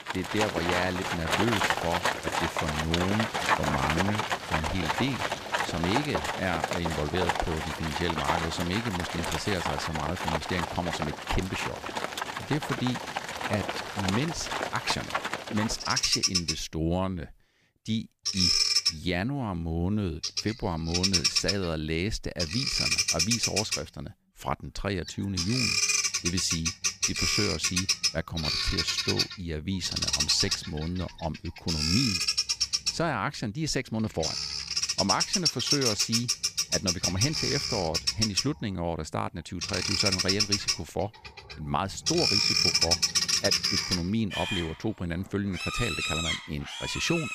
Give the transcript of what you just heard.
det er der, hvor jeg er lidt nervøs for, at det for nogen, for mange, for en hel del, som ikke er involveret på de finansielle markeder, som ikke måske interesserer sig så meget for investering, kommer som et kæmpe chok. Og det er fordi, at mens aktierne, mens aktieinvestorerne, de i januar måned, februar måned, sad og læste aviserne, og overskrifterne fra den 23. juni, det vil sige, de forsøger at sige, hvad kommer der til at stå i aviserne om 6 måneder om økonomien, så er aktierne, de er seks måneder foran. Om aktierne forsøger at sige, at når vi kommer hen til efteråret, hen i slutningen af året og starten af 2023, så er det en reel risiko for, en meget stor risiko for, at økonomien oplever to på hinanden følgende kvartal, det kalder man en recession,